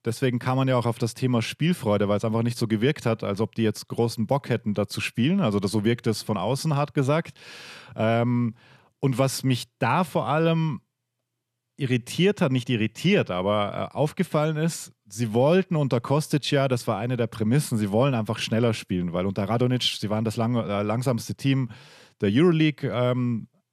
deswegen kam man ja auch auf das Thema Spielfreude, weil es einfach nicht so gewirkt hat, als ob die jetzt großen Bock hätten, da zu spielen. Also, das so wirkt es von außen, hart gesagt. Ähm, und was mich da vor allem. Irritiert hat, nicht irritiert, aber aufgefallen ist, sie wollten unter Kostic ja, das war eine der Prämissen, sie wollen einfach schneller spielen, weil unter Radonic, sie waren das lang- langsamste Team der Euroleague.